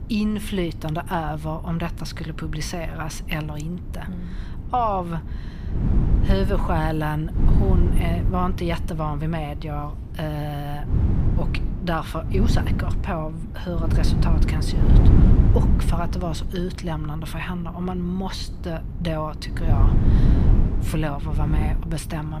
inflytande över om detta skulle publiceras eller inte. Mm. Av huvudskälen, hon är, var inte jättevan vid medier eh, och därför osäker på hur ett resultat kan se ut. Och för att det var så utlämnande för henne. Och man måste då, tycker jag, få lov att vara med och bestämma